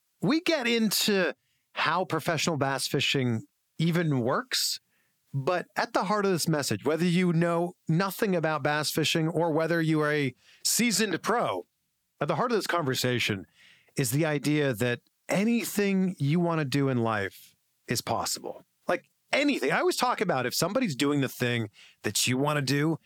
we get into how professional bass fishing even works. But at the heart of this message, whether you know nothing about bass fishing or whether you are a seasoned pro, at the heart of this conversation is the idea that anything you want to do in life is possible. Like anything, I always talk about if somebody's doing the thing that you want to do